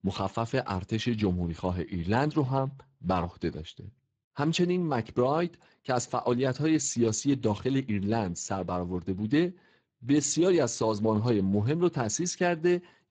مخفف ارتش جمهوری خواه ایرلند رو هم عهده داشته. همچنین مکبراید که از فعالیت‌های سیاسی داخل ایرلند سربراورده بوده، بسیاری از سازمان های مهم رو تأسیس کرده